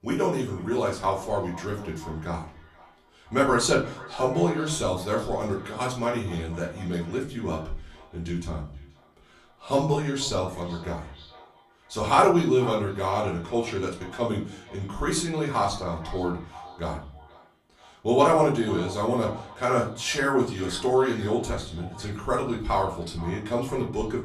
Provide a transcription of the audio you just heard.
we don't even realize how far we drifted from god Remember, it said, humble yourselves, therefore, under God's mighty hand that he may lift you up in due time. Humble yourself under God. So how do we live under God in a culture that's becoming increasingly hostile toward God? Well, what I want to do is I want to kind of share with you a story in the Old Testament. It's incredibly powerful to me. It comes from the book of